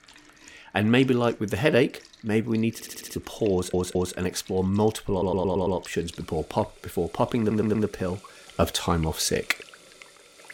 and maybe like with the headache maybe we need to pause and explore multiple options before, pop- before popping the pill of time off sick